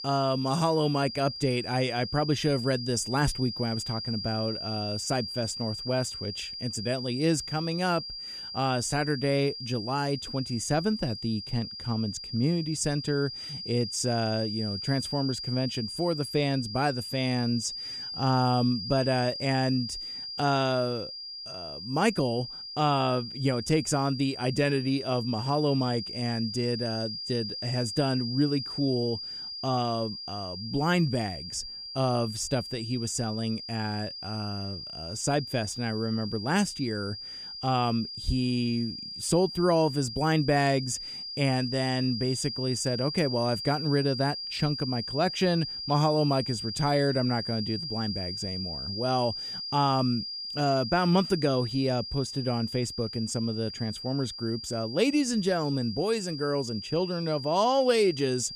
uh, Mahalo Mike update. I, I probably should have read this last week when I was talking about uh, Cyberfest Northwest, which incidentally is coming up uh, Saturday, July twenty seventh at the Kent Commons Community Center. It's uh, you know Transformers convention for the fans by the fans, um, but uh, and uh, uh, Michael uh, you know takes on the identity of Mahalo Mike and did uh, did has done really cool. Uh, uh blind bags of stuff that he was selling at uh a uh, side fest and I remember last year um he sold through all of his blind bags and then basically said okay well I've gotten rid of that chunk of my collection mahalo mike is retired I'm not going to do the blind bags anymore well um uh, about a month ago, he uh, posted on Facebook in some of the Transformers groups. Uh, Ladies and gentlemen, boys and girls, and children of all ages,